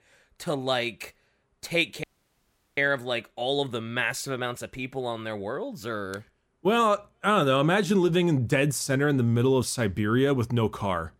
to like take care of like all of the massive amounts of people on their worlds or well i don't know imagine living in dead center in the middle of siberia with no car